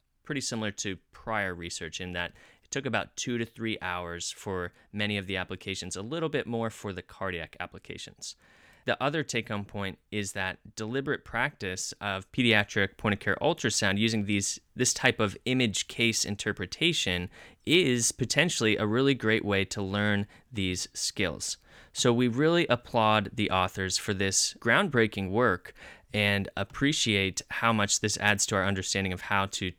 pretty similar to prior research in that it took about two to three hours for many of the applications, a little bit more for the cardiac applications. The other take-home point is that deliberate practice of pediatric point-of-care ultrasound using these this type of image case interpretation is potentially a really great way to learn these skills. So we really applaud the authors for this groundbreaking work and appreciate how much this adds to our understanding of how to